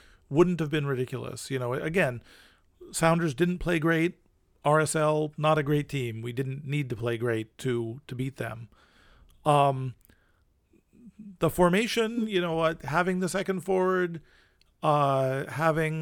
wouldn't have been ridiculous. You know, again, Sounders didn't play great. RSL, not a great team. We didn't need to play great to to beat them. Um, the formation, you know what, having the second forward uh having